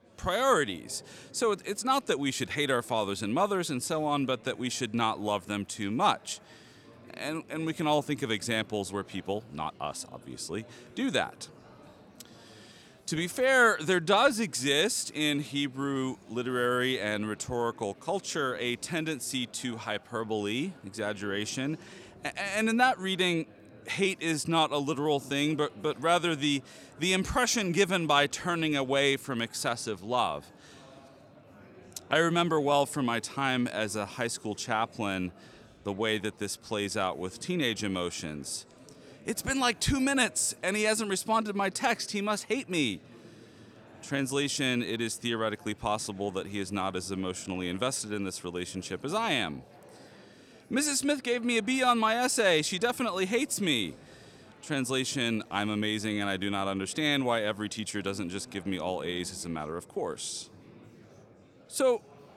priorities. So it's not that we should hate our fathers and mothers and so on, but that we should not love them too much. And we can all think of examples where people, not us obviously, do that. To be fair, there does exist in Hebrew literary and rhetorical culture a tendency to hyperbole, exaggeration. And in that reading, hate is not a literal thing, but, but rather the, the impression given by turning away from excessive love. I remember well from my time as a high school chaplain the way that this plays out with teenage emotions. It's been like two minutes and he hasn't responded to my text. He must hate me. Translation It is theoretically possible that he is not as emotionally invested in this relationship as I am. Mrs. Smith gave me a B on my essay. She definitely hates me. Translation I'm amazing and I do not understand why every teacher doesn't just give me all A's as a matter of course. So,